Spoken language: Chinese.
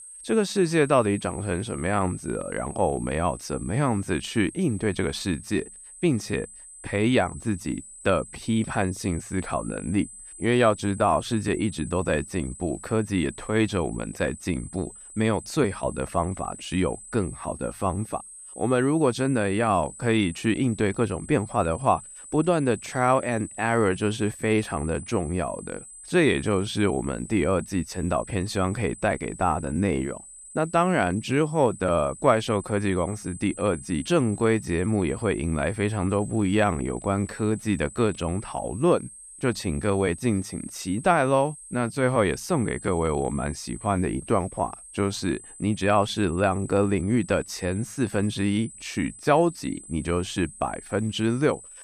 这个世界到底长成什么样子了？然后我们要怎么样子去应对这个世界，并且培养自己的批判性思考能力？因为要知道，世界一直都在进步，科技也推着我们在进步。没有最好的方法，只有更好的方法。我们如果真的要可以去应对各种变化的话，不断的 trial and error 就是非常的重要的。这也就是我们第二季前导片希望可以带给大家的内容。那当然，之后的《怪兽科技公司》第二季正规节目也会引来非常多不一样有关科技的各种讨论，就请各位敬请期待喽。那最后也送给各位我蛮喜欢的一段话，就是你只要是两个领域的前四分之一取交集，你就是百分之六。